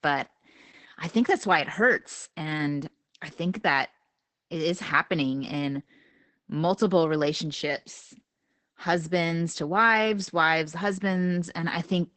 but I think that's why it hurts, and I think that it is happening in multiple relationships, husbands to wives, wives, to husbands, and I think